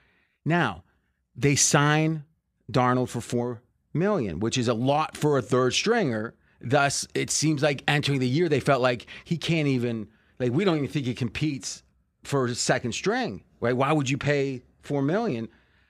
Now they sign Darnold for four million which is a lot for a third stringer. Thus it seems like entering the year they felt like he can't even like we don't even think he competes for a second string, right? Why would you pay four million? Uh,